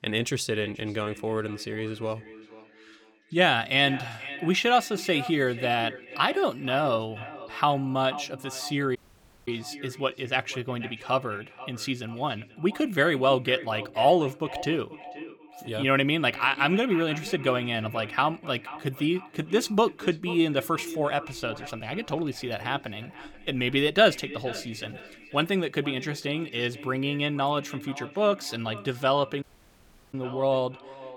and interested in, in going forward in the series as well yeah and we should also say here that i don't know how much of the series is what is actually going to be covered in season one? We could very well get like all of book two, yeah. you know what I mean? Like I, I'm going to be really interested going in of like how like could the could this book could be in the first four episodes or something? I could totally see that happening, and maybe it does take the whole season. One thing that could be interesting is bringing in knowledge from future books and like developing the world